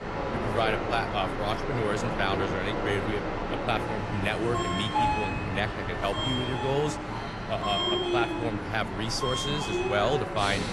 We provide a platform uh, for entrepreneurs and founders or any creators. We have a platform to network and meet people and connect that can help you with your goals. Uh, a platform to have resources as well to find